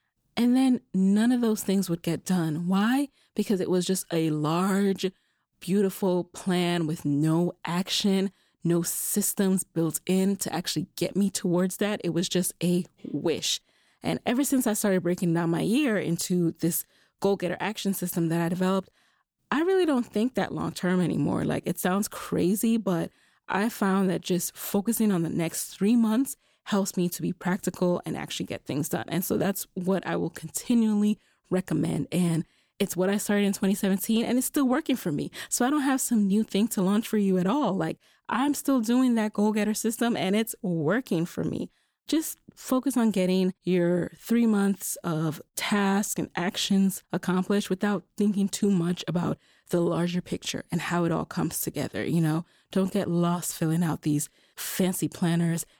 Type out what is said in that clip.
And then none of those things would get done. Why? Because it was just a large, beautiful plan with no action, no systems built in to actually get me towards that. It was just a wish. And ever since I started breaking down my year into this goal getter action system that i developed i really don't think that long term anymore like it sounds crazy but i found that just focusing on the next 3 months helps me to be practical and actually get things done and so that's what i will continually recommend and it's what i started in 2017 and it's still working for me so i don't have some new thing to launch for you at all like i'm still doing that goal getter system and it's working for me just focus on getting your 3 months of tasks and actions accomplished without thinking too much about the larger picture and how it all comes together you know don't get lost filling out these fancy planners